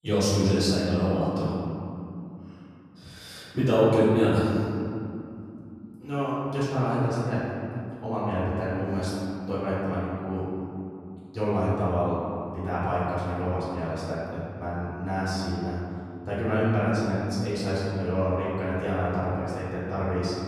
jos kyseessä ei ole oma Mitä ukkelit mieltä? No, jos mä lähden tästä itse omalla mielipiteen, niin mun mielestä toi väittämä, niin kuin jollain tavalla pitää paikkaa ainakin omasta mielestä, että, että mä en näe siinä. Tai kyllä mä ymmärrän sen, että ei saisi, että no on rikkainen, niin että jo tarpeeksi, että itse tarviisi